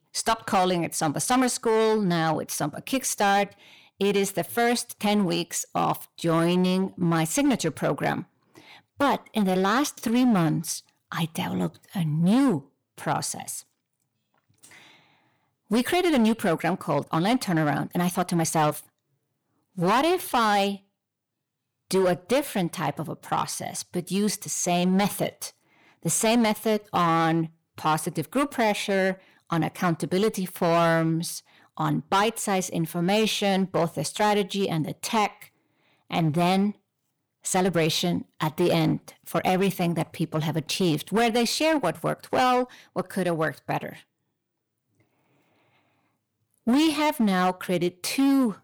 stopped calling it Samba Summer School. Now it's Samba Kickstart. It is the first 10 weeks of joining my signature program. But in the last three months, I developed a new process. We created a new program called Online Turnaround. And I thought to myself, what if I do a different type of a process, but use the same method? The same method on positive group pressure, on accountability forms, on bite sized information, both the strategy and the tech, and then celebration at the end for everything that people have achieved, where they share what worked well, what could have worked better. We have now created two